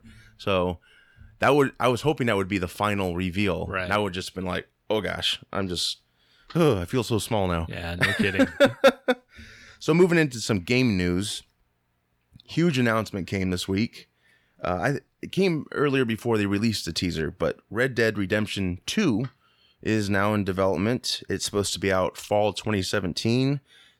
So that would I was hoping that would be the final reveal. I right. would just have been like, oh gosh, I'm just, oh, I feel so small now. Yeah, no kidding. so moving into some game news. Huge announcement came this week. Uh, it came earlier before they released the teaser, but Red Dead Redemption 2 is now in development. It's supposed to be out fall 2017.